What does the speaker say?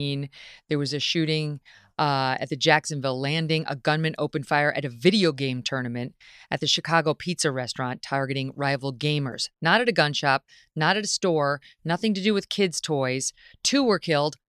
There was a shooting. Uh, at the Jacksonville Landing, a gunman opened fire at a video game tournament at the Chicago pizza restaurant, targeting rival gamers. Not at a gun shop, not at a store, nothing to do with kids' toys. Two were killed,